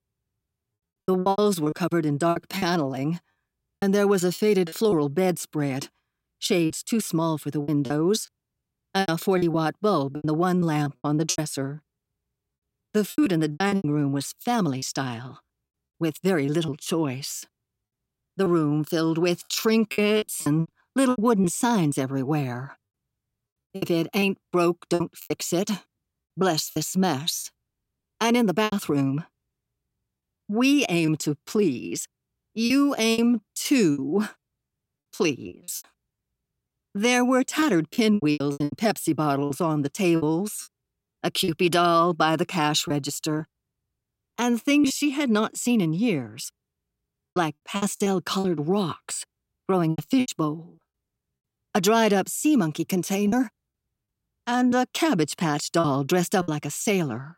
the walls were covered in dark paneling and there was a faded floral bedspread shades too small for the windows and a forty watt bulb in the one lamp on the dresser. the food in the dining room was family style with very little choice the room filled with trinkets and little wooden signs everywhere. If it ain't broke, don't fix it. Bless this mess. And in the bathroom. We aim to please. You aim to please. There were tattered pinwheels in Pepsi bottles on the tables, a Cupid doll by the cash register, and things she had not seen in years like pastel colored rocks growing in a fishbowl, a dried up sea monkey container. And a cabbage patch doll dressed up like a sailor.